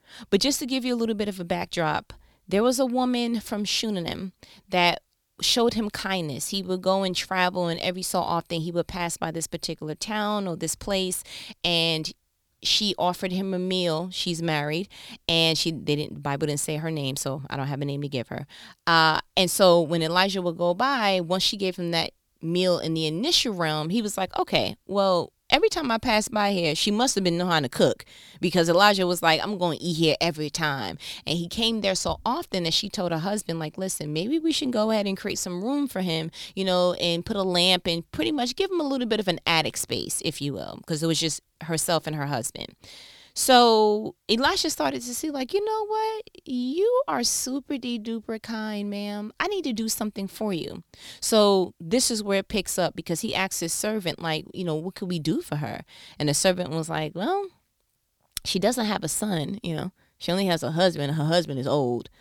But just to give you a little bit of a backdrop, there was a woman from Shunanim that showed him kindness he would go and travel and every so often he would pass by this particular town or this place and she offered him a meal she's married and she they didn't the bible didn't say her name so i don't have a name to give her uh, and so when elijah would go by once she gave him that meal in the initial realm he was like okay well Every time I passed by here, she must have been knowing how to cook because Elijah was like, I'm going to eat here every time. And he came there so often that she told her husband, like, listen, maybe we should go ahead and create some room for him, you know, and put a lamp and pretty much give him a little bit of an attic space, if you will, because it was just herself and her husband. So Elisha started to see like, you know what? You are super duper kind, ma'am. I need to do something for you. So this is where it picks up because he asks his servant, like, you know, what could we do for her? And the servant was like, Well, she doesn't have a son, you know. She only has a husband, and her husband is old.